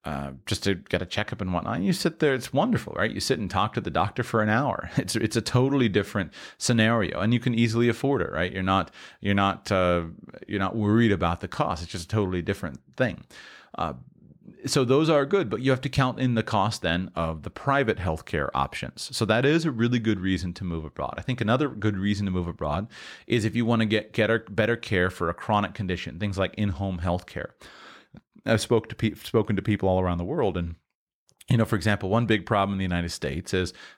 just to get a checkup and whatnot, and you sit there it's wonderful, right? You sit and talk to the doctor for an hour it's It's a totally different scenario, and you can easily afford it right you're not you're not uh, you're not worried about the cost it's just a totally different thing uh, so, those are good, but you have to count in the cost then of the private healthcare options. So, that is a really good reason to move abroad. I think another good reason to move abroad is if you want to get better care for a chronic condition, things like in home healthcare. I've spoken to people all around the world and you know, for example, one big problem in the United States is